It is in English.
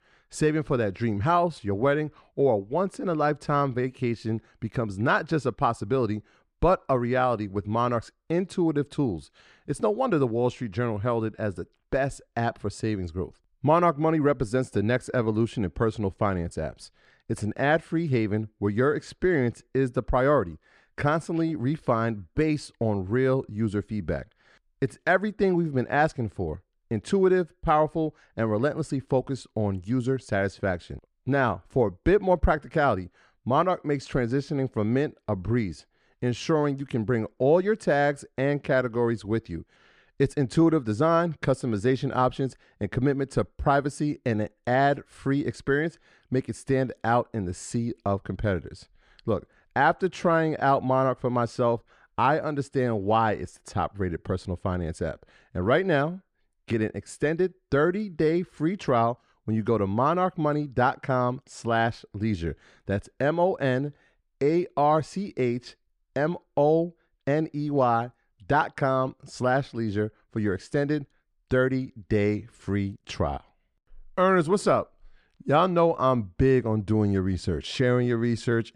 Saving for that dream house, your wedding, or a once in a lifetime vacation becomes not just a possibility. But a reality with Monarch's intuitive tools. It's no wonder the Wall Street Journal held it as the best app for savings growth. Monarch Money represents the next evolution in personal finance apps. It's an ad free haven where your experience is the priority, constantly refined based on real user feedback. It's everything we've been asking for intuitive, powerful, and relentlessly focused on user satisfaction. Now, for a bit more practicality, Monarch makes transitioning from Mint a breeze ensuring you can bring all your tags and categories with you. Its intuitive design, customization options, and commitment to privacy and an ad-free experience make it stand out in the sea of competitors. Look, after trying out Monarch for myself, I understand why it's the top-rated personal finance app. And right now, get an extended 30-day free trial when you go to monarchmoney.com/leisure. That's M O N A R C H M O N E Y dot com slash leisure for your extended 30 day free trial. Earners, what's up? Y'all know I'm big on doing your research, sharing your research,